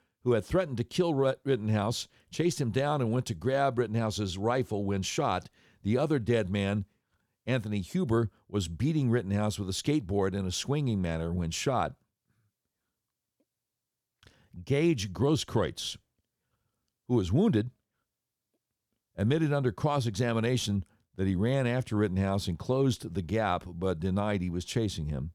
who had threatened to kill Rittenhouse, chased him down, and went to grab Rittenhouse's rifle when shot. The other dead man, Anthony Huber, was beating Rittenhouse with a skateboard in a swinging manner when shot. Gage Grosskreutz, who was wounded, admitted under cross examination that he ran after rittenhouse and closed the gap but denied he was chasing him